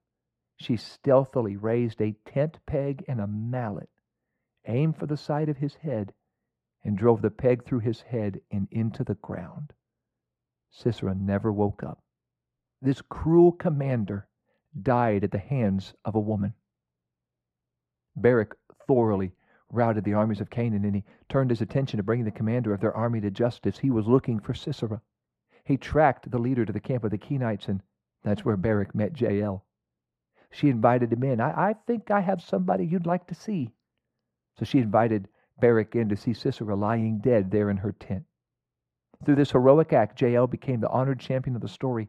she stealthily raised a tent peg and a mallet, aimed for the side of his head and drove the peg through his head and into the ground sisera never woke up this cruel commander died at the hands of a woman beric thoroughly routed the armies of canaan and he turned his attention to bringing the commander of their army to justice he was looking for sisera. he tracked the leader to the camp of the kenites and that's where beric met jael she invited him in i, I think i have somebody you'd like to see so she invited barak in to see sisera lying dead there in her tent through this heroic act jael became the honored champion of the story